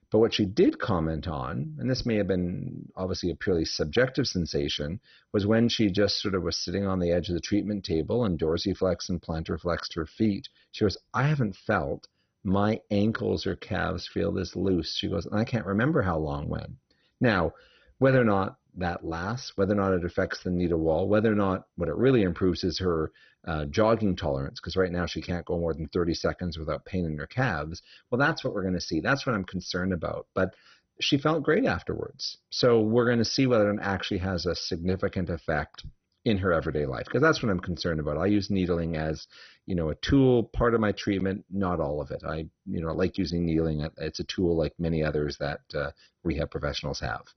But what she did comment on, and this may have been obviously a purely subjective sensation, was when she just sort of was sitting on the edge of the treatment table and Dorsey flexed and plantar flexed her feet. She goes, I haven't felt my ankles or calves feel this loose. She goes, I can't remember how long when. Now, whether or not that lasts, whether or not it affects the needle wall, whether or not what it really improves is her uh, jogging tolerance, because right now she can't go more than thirty seconds without pain in her calves. Well, that's what we're going to see. That's what I am concerned about. But she felt great afterwards, so we're going to see whether it actually has a significant effect in her everyday life. Because that's what I am concerned about. I use needling as you know a tool, part of my treatment, not all of it. I you know like using needling; it's a tool like many others that uh, rehab professionals have.